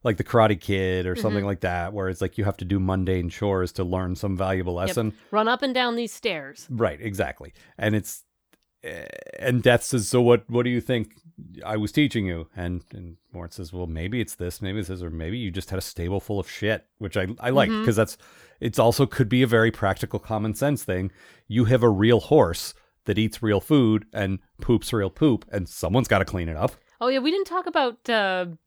like the karate kid or mm-hmm. something like that where it's like you have to do mundane chores to learn some valuable lesson yep. run up and down these stairs right exactly and it's and death says, "So what? What do you think? I was teaching you." And and Mort says, "Well, maybe it's this. Maybe it's this, or maybe you just had a stable full of shit, which I I mm-hmm. like because that's. it's also could be a very practical, common sense thing. You have a real horse that eats real food and poops real poop, and someone's got to clean it up." Oh yeah, we didn't talk about uh,